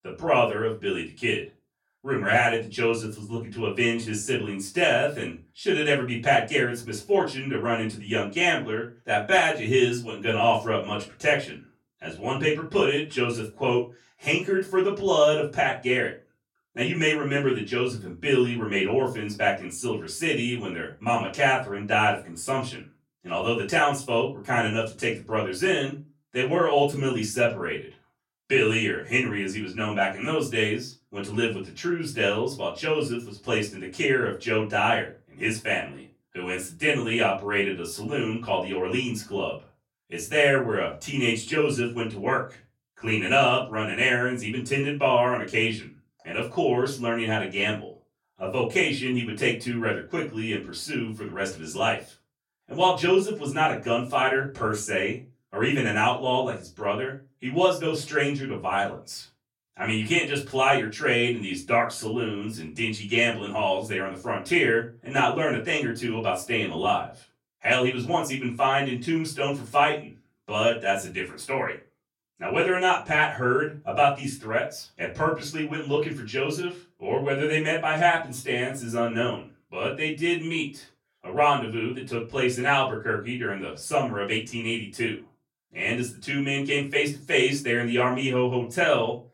the brother of Billy the Kid. Rumor had it that Joseph was looking to avenge his sibling's death, and should it ever be Pat Garrett's misfortune to run into the young gambler, that badge of his wasn't gonna offer up much protection. As one paper put it, Joseph quote, hankered for the blood of Pat Garrett. Now you may remember that Joseph and Billy were made orphans back in Silver City when their mama Catherine died of consumption. And although the townsfolk were kind enough to take the brothers in, they were ultimately separated. Billy, or Henry as he was known back in those days, went to live with the Truesdells while Joseph was placed in the care of Joe Dyer and his family, who incidentally operated a saloon called the Orleans Club. It's there where a teenage Joseph went to work cleaning up, running errands, even tending bar on occasion, and of course learning how to gamble, a vocation he would take to rather quickly and pursue for the rest of his life. And while Joseph was not a gunfighter per se, or even an outlaw like his brother, he was no stranger to violence. I mean, you can't just ply your trade in these dark saloons and dingy gambling halls there on the frontier and not learn a thing or two about staying alive. Hell, he was once even fined in Tombstone for fighting, but that's a different story. Now, whether or not Pat heard about these threats and purposely went looking for Joseph, or whether they met by happenstance is unknown, but they did meet, a rendezvous that took place in Albuquerque during the summer of 1882. And as the two men came face to face there in the Armijo Hotel,